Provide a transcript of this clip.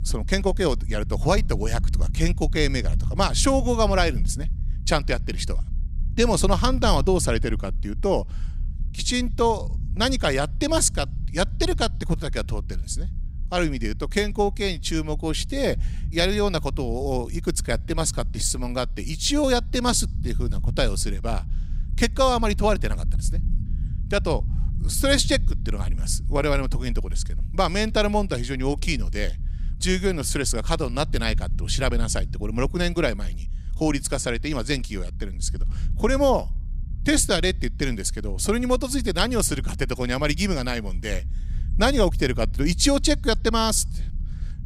その健康系をやるとホワイト500とか健康系メガラとか、まあ、称号がもらえるんですねちゃんとやってる人は。でもその判断はどうされてるかというときちんと何かやってますかやってるかってことだけは通ってるんですね。ある意味でいうと健康系に注目をしてやるようなことをいくつかやってますかって質問があって一応やってますっていうふうな答えをすれば結果はあまり問われてなかったんですねであとストレスチェックっていうのがあります我々も得意なところですけど、まあ、メンタル問題は非常に大きいので従業員のストレスが過度になってないかって調べなさいってこれも6年ぐらい前に法律化されて今全企業やってるんですけどこれもテストあれって言ってるんですけどそれに基づいて何をするかっていうところにあまり義務がないもんで何が起きてるかっていうと、一応チェックやってますって